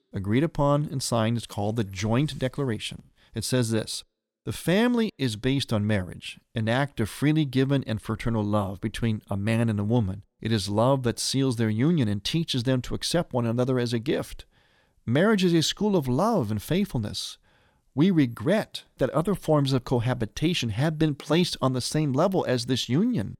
agreed upon and signed. It's called the Joint Declaration. It says this. The family is based on marriage, an act of freely given and fraternal love between a man and a woman. It is love that seals their union and teaches them to accept one another as a gift. Marriage is a school of love and faithfulness. We regret that other forms of cohabitation have been placed on the same level as this union,